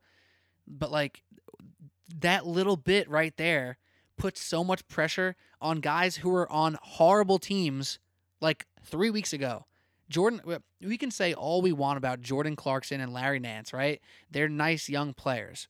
But like that little bit right there puts so much pressure on guys who were on horrible teams like three weeks ago. Jordan, we can say all we want about Jordan Clarkson and Larry Nance, right? They're nice young players.